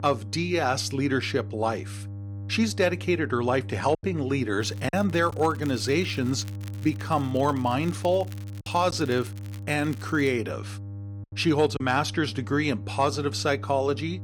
of DS Leadership Life. She's dedicated her life to helping leaders and their organizations become more mindful, positive, and creative. She holds a master's degree in positive psychology